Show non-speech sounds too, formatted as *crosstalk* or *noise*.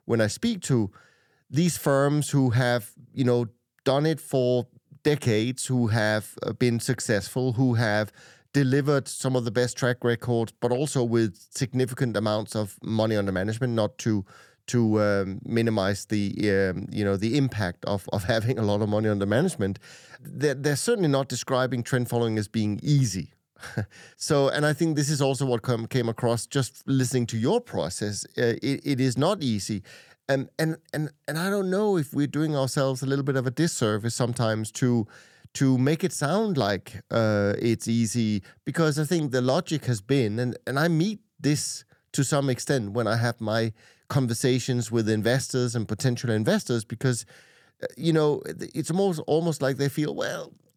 when I speak to these firms who have you know done it for decades, who have been successful, who have delivered some of the best track records but also with significant amounts of money under management not to to um, minimize the um, you know the impact of of having a lot of money under management they're, they're certainly not describing trend following as being easy *laughs* so and i think this is also what come, came across just listening to your process uh, it, it is not easy and, and and and i don't know if we're doing ourselves a little bit of a disservice sometimes to to make it sound like uh, it's easy, because I think the logic has been, and, and I meet this to some extent when I have my conversations with investors and potential investors, because you know it's almost almost like they feel well,